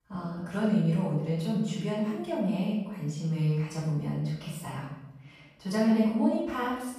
아, 그런 의미로 오늘은 좀 주변 환경에 관심을 가져보면 좋겠어요. 조정현의 군 모닝 팝스